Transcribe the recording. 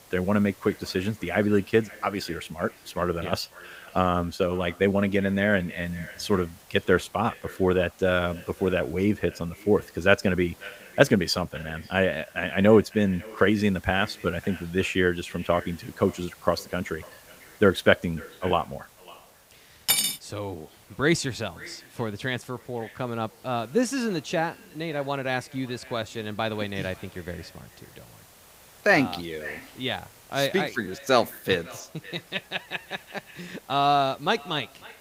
They want to make quick decisions. The Ivy League kids obviously are smart, smarter than yeah. us. Um, so like they want to get in there and, and sort of get their spot before that uh, before that wave hits on the fourth, because that's going to be that's going to be something, man. I, I I know it's been crazy in the past, but I think that this year, just from talking to coaches across the country, they're expecting a lot more. So brace yourselves for the transfer portal coming up. Uh, this is in the chat, Nate. I wanted to ask you this question. And by the way, Nate, I think you're very smart too. Don't worry. Thank uh, you. Yeah, speak I, for I... yourself, Fitz. uh, Mike, Mike